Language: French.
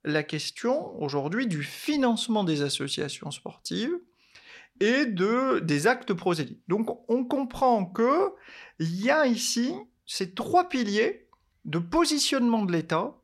la question aujourd'hui du financement des associations sportives et de, des actes prosélytes. Donc on comprend qu'il y a ici ces trois piliers. De positionnement de l'État,